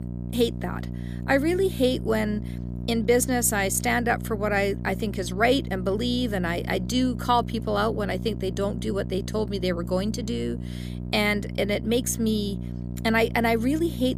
hate that. I really hate when in business I stand up for what I, I think is right and believe and I, I do call people out when I think they don't do what they told me they were going to do and and it makes me and i and I really